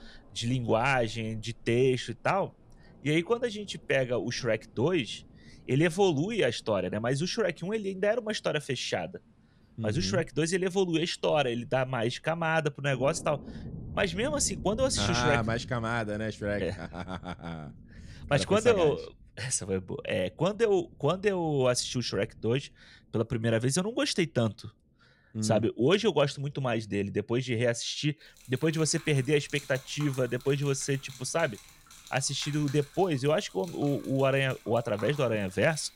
de linguagem, de texto e tal. E aí quando a gente pega o Shrek 2. Ele evolui a história, né? Mas o Shrek 1, ele ainda era uma história fechada. Mas uhum. o Shrek 2, ele evolui a história. Ele dá mais camada pro negócio e tal. Mas mesmo assim, quando eu assisti ah, o Shrek... Ah, mais camada, né, Shrek? É. Mas quando eu... Foi... É, quando eu... Essa foi boa. Quando eu assisti o Shrek 2, pela primeira vez, eu não gostei tanto. Uhum. Sabe? Hoje eu gosto muito mais dele. Depois de reassistir, depois de você perder a expectativa, depois de você, tipo, sabe? Assistido depois, eu acho que o, o, o Aranha, o através do Aranha Verso,